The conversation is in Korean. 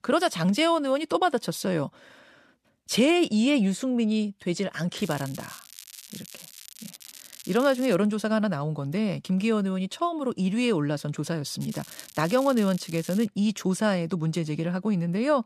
그러자 장재원 의원이 또 받아쳤어요. 제2의 유승민이 되질 않기 바란다. 이렇게 이런 와중에 여론조사가 하나 나온 건데 김기현 의원이 처음으로 1위에 올라선 조사였습니다. 나경원 의원 측에서는 이 조사에도 문제 제기를 하고 있는데요.